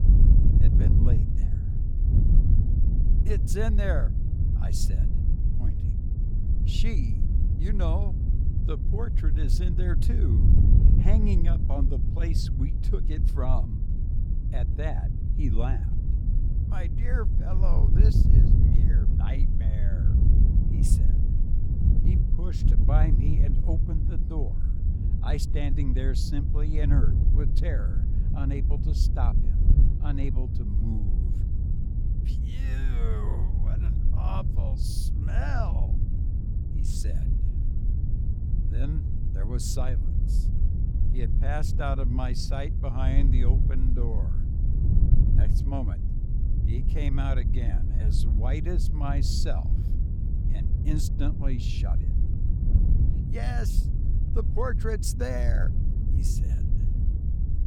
had been laid there it's in there i said pointing she you know the portrait is in there too hanging up on the place we took it from at that he laughed my dear fellow this is mere nightmare he said he pushed by me and opened the door i standing there simply inert with terror unable to stop him unable to move phew what an awful smell he said. Then there was silence. He had passed out of my sight behind the open door. Next moment, he came out again, as white as myself, and instantly shut it. Yes, the portrait's there, he said.